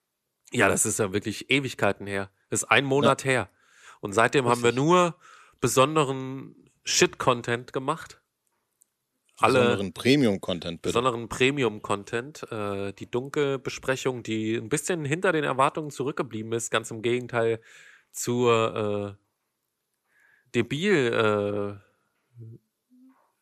Ja, was? das ist ja wirklich Ewigkeiten her. Das ist ein Monat ja. her. Und seitdem Muss haben wir ich. nur besonderen Shit-Content gemacht. Premium-Content, Content besonderen Premium-Content. Bitte. Besonderen Premium-Content. Äh, die dunkle Besprechung, die ein bisschen hinter den Erwartungen zurückgeblieben ist, ganz im Gegenteil zur äh, debil